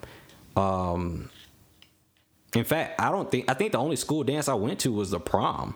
Um, In fact, I don't think I think the only school dance I went to was the prom. Mm.